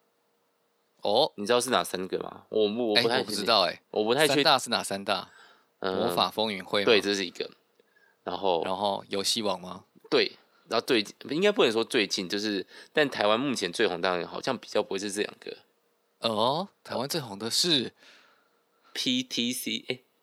？哦，你知道是哪三个吗？我,我不,、欸、我,不太我不知道哎、欸，我不太三大是哪三大？魔、嗯、法风云会吗？对，这是一个。然后然后游戏王吗？对。然后最近应该不能说最近，就是，但台湾目前最红，当然好像比较不会是这两个。哦，台湾最红的是 P T C、欸